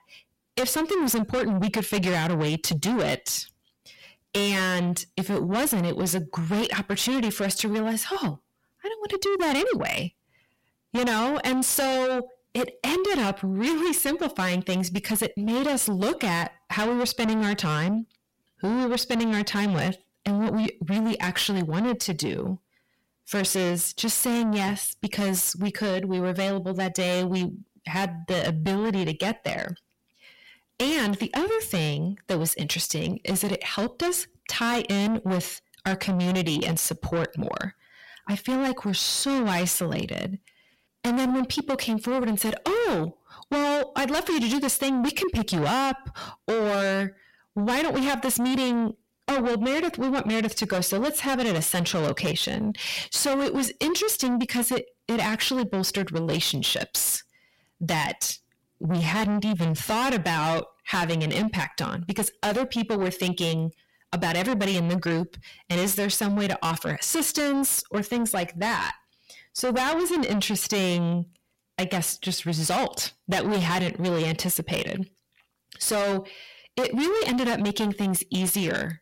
if something was important we could figure out a way to do it and if it wasn't it was a great opportunity for us to realize oh i don't want to do that anyway you know and so it ended up really simplifying things because it made us look at how we were spending our time, who we were spending our time with, and what we really actually wanted to do versus just saying yes because we could. We were available that day, we had the ability to get there. And the other thing that was interesting is that it helped us tie in with our community and support more. I feel like we're so isolated and then when people came forward and said oh well i'd love for you to do this thing we can pick you up or why don't we have this meeting oh well meredith we want meredith to go so let's have it at a central location so it was interesting because it it actually bolstered relationships that we hadn't even thought about having an impact on because other people were thinking about everybody in the group and is there some way to offer assistance or things like that so that was an interesting, I guess, just result that we hadn't really anticipated. So it really ended up making things easier.